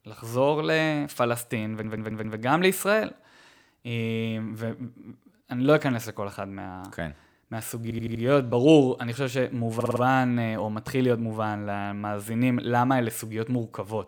לחזור לפלסטין וגם לישראל. ו... אני לא אכנס לכל אחד מה... כן. מהסוגיות, ברור, אני חושב שמובן, או מתחיל להיות מובן למאזינים, למה אלה סוגיות